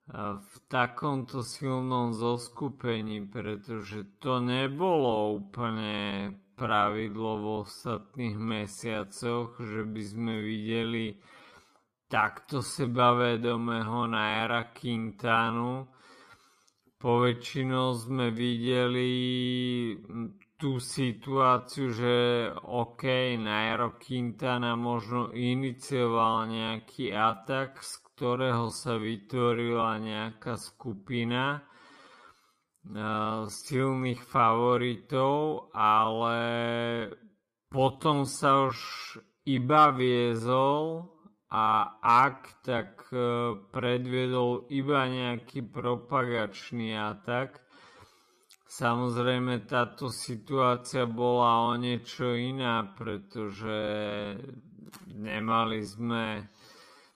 v takomto silnom zoskupení, pretože to nebolo úplne pravidlo v ostatných mesiacoch, že by sme videli takto sebavedomého Naira Kintanu. Po väčšinou sme videli tú situáciu, že OK, Nairo Quintana možno inicioval nejaký atak, z ktorého sa vytvorila nejaká skupina silných favoritov, ale potom sa už iba viezol a ak, tak predviedol iba nejaký propagačný atak. Samozrejme táto situácia bola o niečo iná, pretože nemali sme